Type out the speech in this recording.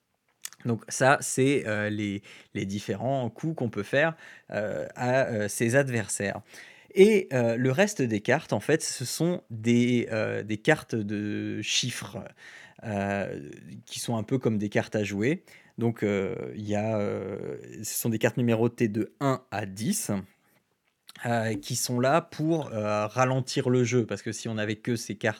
Donc ça, c'est euh, les, les différents coups qu'on peut faire euh, à euh, ses adversaires. Et euh, le reste des cartes, en fait, ce sont des, euh, des cartes de chiffres, euh, qui sont un peu comme des cartes à jouer. Donc, euh, y a, euh, ce sont des cartes numérotées de 1 à 10, euh, qui sont là pour euh, ralentir le jeu. Parce que si on avait que ces